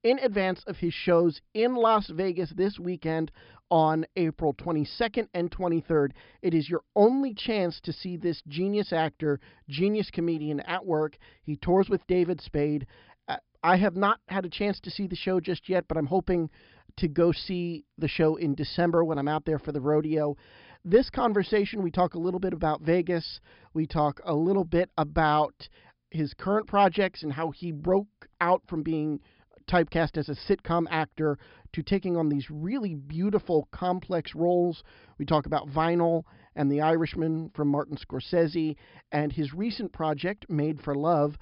in advance of his shows in Las Vegas this weekend on April 22nd and 23rd. It is your only chance to see this genius actor, genius comedian at work. He tours with David Spade. I have not had a chance to see the show just yet, but I'm hoping to go see the show in December when I'm out there for the rodeo. This conversation, we talk a little bit about Vegas, we talk a little bit about. His current projects and how he broke out from being typecast as a sitcom actor to taking on these really beautiful, complex roles. We talk about vinyl and the Irishman from Martin Scorsese, and his recent project, Made for Love,